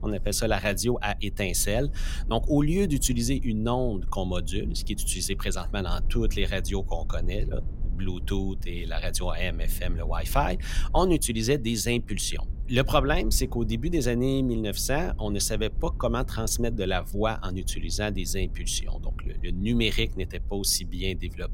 On appelle ça la radio à étincelles. Donc au lieu d'utiliser une onde qu'on module, ce qui est utilisé présentement dans toutes les radios qu'on connaît là, Bluetooth et la radio AM FM, le Wi-Fi, on utilisait des impulsions le problème, c'est qu'au début des années 1900, on ne savait pas comment transmettre de la voix en utilisant des impulsions. Donc, le, le numérique n'était pas aussi bien